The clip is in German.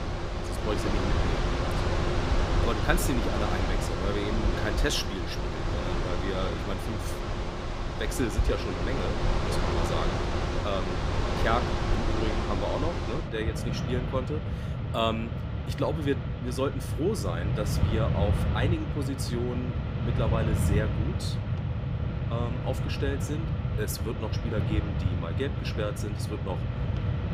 Sonst brauche ich sie nicht mitnehmen. So. Aber du kannst sie nicht alle einwechseln, weil wir eben kein Testspiel spielen, sondern weil wir, ich meine, fünf Wechsel sind ja schon eine Menge, muss man mal sagen. Ähm, Kerk im Übrigen haben wir auch noch, ne, der jetzt nicht spielen konnte. Ähm, ich glaube, wir, wir sollten froh sein, dass wir auf einigen Positionen mittlerweile sehr gut ähm, aufgestellt sind. Es wird noch Spieler geben, die mal gelb gesperrt sind. Es wird noch.